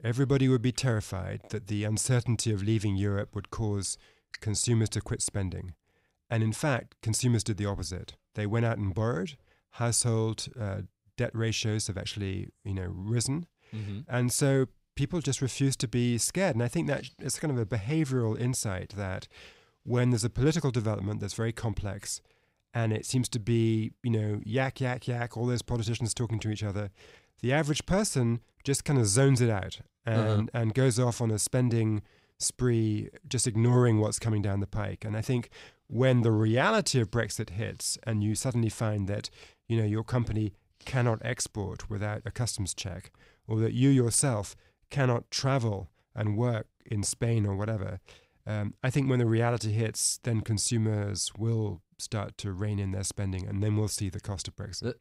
everybody would be terrified that the uncertainty of leaving Europe would cause consumers to quit spending. And in fact, consumers did the opposite. They went out and borrowed. Household uh, debt ratios have actually you know risen. Mm-hmm. And so people just refused to be scared. And I think that it's kind of a behavioral insight that when there's a political development that's very complex, and it seems to be, you know, yak, yak, yak, all those politicians talking to each other. The average person just kind of zones it out and, uh-huh. and goes off on a spending spree, just ignoring what's coming down the pike. And I think when the reality of Brexit hits and you suddenly find that, you know, your company cannot export without a customs check, or that you yourself cannot travel and work in Spain or whatever, um, I think when the reality hits, then consumers will. Start to rein in their spending, and then we'll see the cost of Brexit.